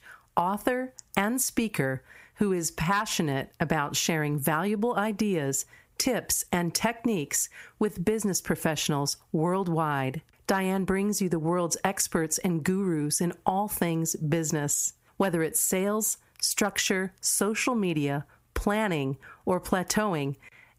author, and speaker who is passionate about sharing valuable ideas, tips, and techniques with business professionals worldwide. Diane brings you the world's experts and gurus in all things business, whether it's sales, structure, social media, planning, or plateauing,